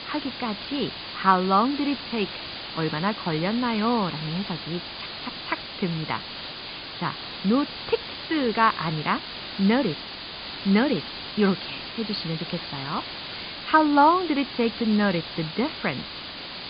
하기까지, how long did it take? 얼마나 걸렸나요? 라는 해석이 착착착 됩니다. 자, notice가 아니라 notice, notice 이렇게 해주시면 좋겠어요. How long did it take to notice the difference?